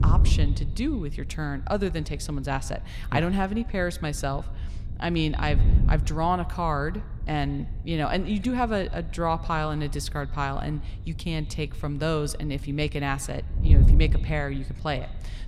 option to do with your turn other than take someone's asset. Yeah. I don't have any pairs myself. I mean, I've I've drawn a card and you know, and you do have a, a draw pile and a discard pile and you can take from those and if you make an asset, you know, if you make a pair, you can play it.